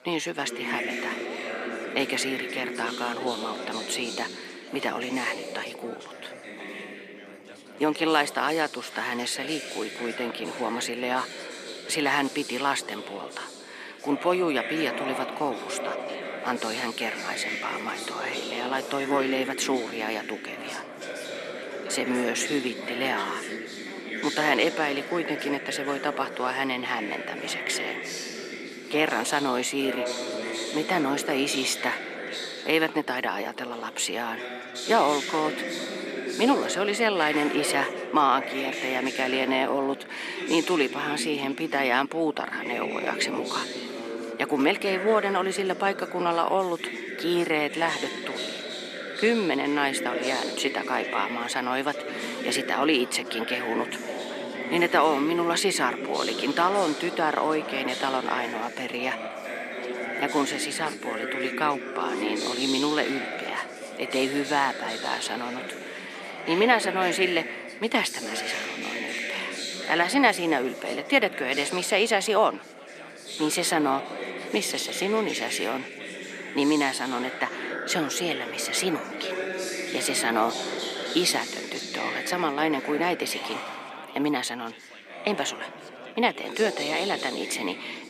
niin syvästi hävetä. Eikä Siiri kertaakaan huomauttanut siitä, mitä oli nähnyt tai kuullut. Jonkinlaista ajatusta hänessä liikkui kuitenkin, huomasi Lea, sillä hän piti lasten puolta. Kun poju ja piia tulivat koulusta, antoi hän kermaisempaa maitoa heille ja laittoi voileivät suuria ja tukevia. Se myös hyvitti Leaa, mutta hän epäili kuitenkin, että se voi tapahtua hänen hämmentämisekseen. Kerran sanoi siiri, mitä noista isistä? Eivät ne taida ajatella lapsiaan. Ja olkoot. Minulla se oli sellainen isä, maankiertejä mikä lienee ollut, niin tulipahan siihen pitäjään puutarhaneuvojaksi mukaan. Ja kun melkein vuoden oli sillä paikkakunnalla ollut, kiireet lähdöt tuli. Kymmenen naista oli jäänyt sitä kaipaamaan, sanoivat, ja sitä oli itsekin kehunut. Niin että on minulla sisarpuolikin, talon tytär oikein ja talon ainoa periä. Ja kun se sisarpuoli tuli kauppaan, niin oli minulle ylpeä, ettei hyvää päivää sanonut niin minä sanoin sille, mitä tämä sisar on noin ylpeää? Älä sinä siinä ylpeille, tiedätkö edes missä isäsi on? Niin se sanoo, missä se sinun isäsi on? Niin minä sanon, että se on siellä missä sinunkin. Ja se sanoo, isätön tyttö olet samanlainen kuin äitisikin. Ja minä sanon, enpäs ole. Minä teen työtä ja elätän itseni.